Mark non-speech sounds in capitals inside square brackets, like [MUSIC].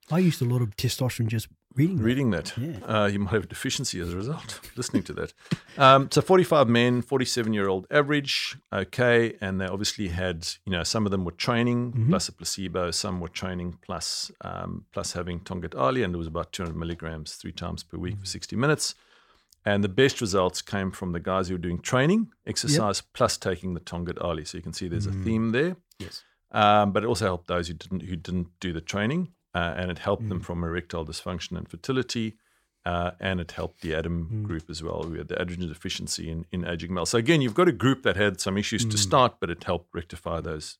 I used a lot of testosterone just reading. that. Reading that, that. you yeah. uh, might have a deficiency as a result. [LAUGHS] listening to that, um, so forty-five men, forty-seven year old average, okay, and they obviously had. You know, some of them were training mm-hmm. plus a placebo. Some were training plus um, plus having tongkat ali, and it was about two hundred milligrams three times per week mm-hmm. for sixty minutes. And the best results came from the guys who were doing training, exercise, yep. plus taking the Tongat Ali. So you can see there's a mm. theme there. Yes, um, but it also helped those who didn't who didn't do the training, uh, and it helped mm. them from erectile dysfunction and fertility. Uh, and it helped the Adam mm. group as well. We had the androgen deficiency in, in aging male. So again, you've got a group that had some issues mm. to start, but it helped rectify